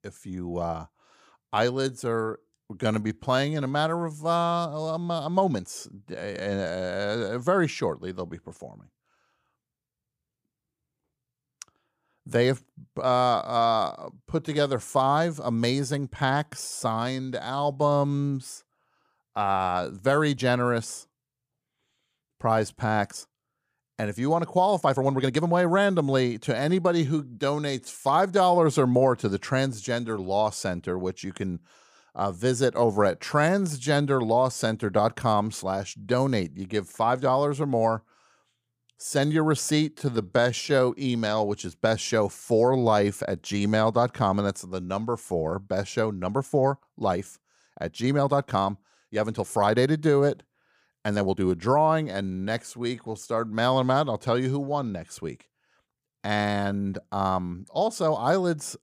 if you uh, eyelids are going to be playing in a matter of uh, a, a moments very shortly they'll be performing they have uh, uh, put together five amazing packs signed albums uh, very generous prize packs and if you want to qualify for one we're going to give them away randomly to anybody who donates $5 or more to the transgender law center which you can uh, visit over at transgenderlawcenter.com slash donate you give $5 or more Send your receipt to the best show email, which is best show for life at gmail.com. And that's the number four best show number four life at gmail.com. You have until Friday to do it. And then we'll do a drawing. And next week, we'll start mailing them out. And I'll tell you who won next week. And um, also, Eyelids